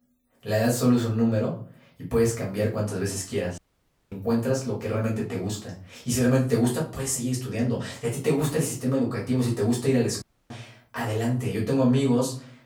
la edad solo es un número y puedes cambiar cuantas veces quieras encuentras lo que realmente te gusta. Y si realmente te gusta, puedes seguir estudiando. Si a ti te gusta el sistema educativo, si te gusta ir a la escuela, adelante. Yo tengo amigos